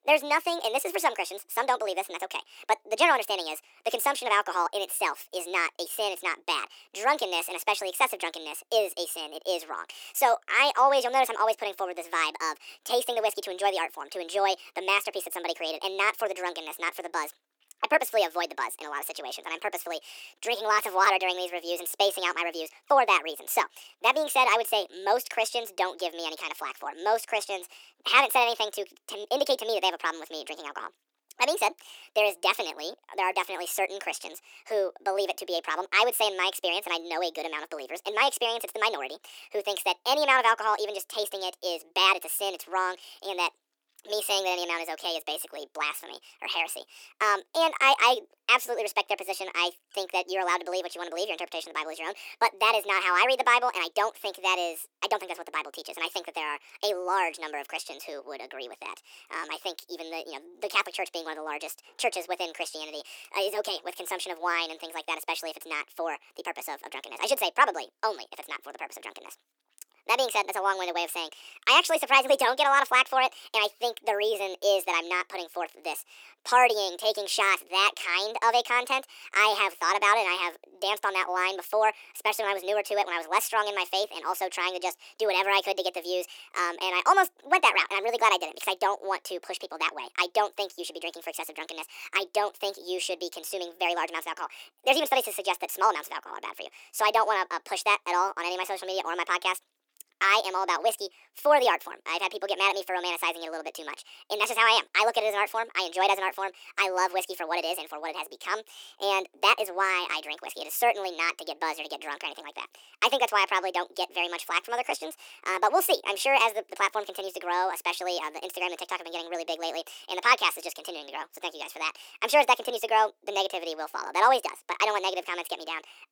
there's nothing, and this is for some Christians, some don't believe this, and that's okay. But the general understanding is the consumption of alcohol in itself is not a sin, it's not bad. Drunkenness and especially excessive drunkenness is a sin, it is wrong. So, I always you'll notice I'm always putting forward this vibe of tasting the whiskey to enjoy the art form, to enjoy the masterpiece that somebody created, and not for the drunkenness, not for the buzz. I purposefully avoid the buzz in a lot of situations, and I'm purposefully drinking lots of water during these reviews and spacing out my reviews for that reason. So that being said, I would say most Christians don't give me any kind of flack for. It. Most Christians haven't said anything to, to indicate to me that they have a problem with me drinking alcohol. That being said, there is definitely there are definitely certain Christians who believe it to be a problem. I would say, in my experience, and I know a good amount of believers, in my experience, it's the minority who thinks that any amount of alcohol, even just tasting it, is bad. It's a sin. It's wrong, and that me saying that any amount is okay is basically blasphemy or heresy. Um, and I I absolutely respect their position. I. Th- think that you're allowed to believe what you want to believe your interpretation of the bible is your own but that is not how i read the bible and i don't think that is i don't think that's what the bible teaches and i think that there are a large number of christians who would agree with that um, i think even the you know the catholic church being one of the largest churches within christianity uh, is okay with consumption of wine and things like that especially if it's not for the purpose of, of drunkenness i should say probably only if it's not for the purpose of drunkenness. That being said, that's a long winded way of saying I actually surprisingly don't get a lot of flack for it. And I think the reason is that I'm not putting forth this partying, taking shots, that kind of a content. I have thought about it and I have danced on that line before, especially when I was newer to it, when I was less strong in my faith and also trying to just do whatever I could to get the views. Um, And I almost went that route, and I'm really glad I didn't because I don't want to push people that way. I don't think you should be drinking for excessive drunkenness. I don't think you should be consuming very large amounts of alcohol. There's even studies to suggest that small amounts of alcohol are bad for you. So I don't want to push that at all on any of my social media or on my podcast. I am all about whiskey for the art form. I've had people get mad at me for romanticizing it a little bit too much. And that's just how I am. I look at it as an art form. I enjoy it as an art form. I love whiskey for what it is and for what it has become. And that is why I drink whiskey. It is certainly not to get buzzed or to get drunk or anything like that. I think that's why I probably don't get very much flack from other Christians. Uh, but we'll see. I'm sure as the, the platform continues to grow, especially uh, the Instagram and TikTok have been getting really big lately, and the podcast is just continuing to grow. So thank you guys for that. I'm sure as that continues to grow, the negativity will follow. That always does. But I don't let negative comments get me down.